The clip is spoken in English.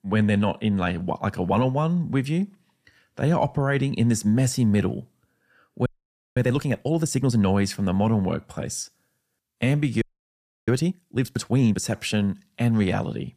when they're not in like, like a one on one with you, they are operating in this messy middle where they're looking at all of the signals and noise from the modern workplace. Ambiguity lives between perception and reality.